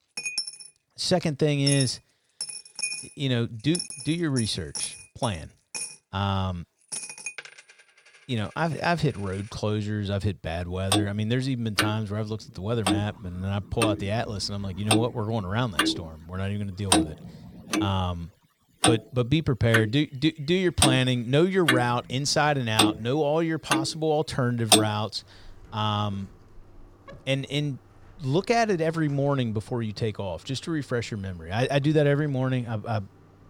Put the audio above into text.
second thing is you know do do your research plan um you know i've I've hit road closures I've hit bad weather i mean there's even been times where I've looked at the weather map and then I pull out the atlas and I'm like, you know what we're going around that storm we're not even gonna deal with it um but, but be prepared. Do, do do your planning. Know your route inside and out. Know all your possible alternative routes. Um, and and look at it every morning before you take off just to refresh your memory. I, I do that every morning. I, I